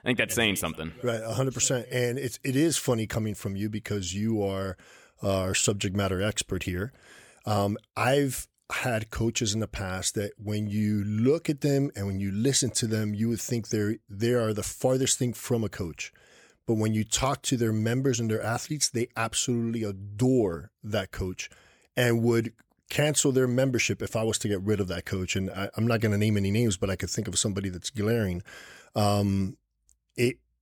that's saying something, right, hundred percent. And it's it is funny coming from you because you are our subject matter expert here. Um, I've had coaches in the past that, when you look at them and when you listen to them, you would think they they are the farthest thing from a coach. But when you talk to their members and their athletes, they absolutely adore that coach and would. Cancel their membership if I was to get rid of that coach, and I, I'm not going to name any names, but I could think of somebody that's glaring. Um, it